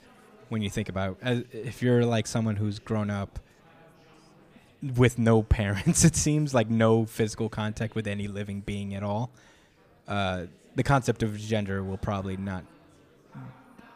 when you think about it. As, if you're like someone who's grown up with no parents, it seems like no physical contact with any living being at all. Uh, the concept of gender will probably not,